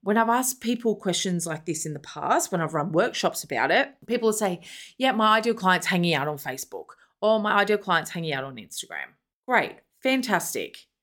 when I've asked people questions like this in the past, when I've run workshops about it, people will say, yeah, my ideal client's hanging out on Facebook or my ideal client's hanging out on Instagram. Great. Fantastic